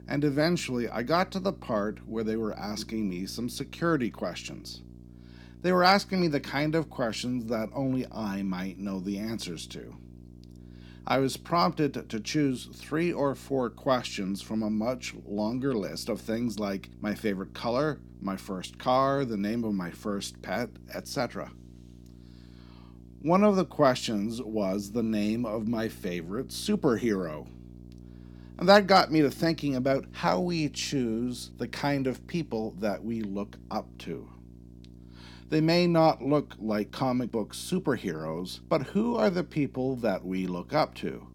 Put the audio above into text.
and eventually I got to the part where they were asking me some security questions. They were asking me the kind of questions that only I might know the answers to. I was prompted to choose three or four questions from a much longer list of things like my favorite color, my first car, the name of my first pet, etc. One of the questions was the name of my favorite superhero. And that got me to thinking about how we choose the kind of people that we look up to. They may not look like comic book superheroes, but who are the people that we look up to?